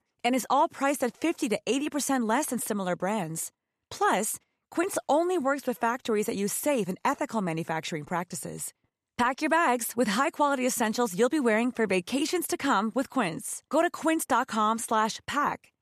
And is all priced at fifty to eighty percent less than similar brands. Plus, Quince only works with factories that use safe and ethical manufacturing practices. Pack your bags with high-quality essentials you'll be wearing for vacations to come with Quince. Go to quince.com/slash-pack